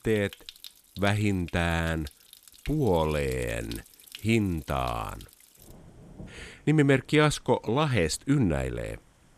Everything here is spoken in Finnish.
vähintään puoleen hintaan. Nimimerkki Asko Lahest ynnäilee.